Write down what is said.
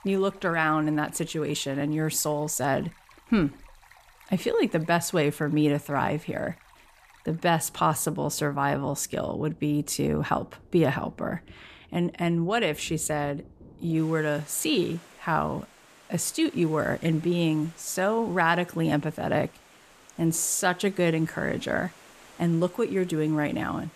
you looked around in that situation and your soul said, hmm, I feel like the best way for me to thrive here, the best possible survival skill would be to help be a helper. And and what if she said, you were to see how astute you were in being so radically empathetic and such a good encourager? And look what you're doing right now in,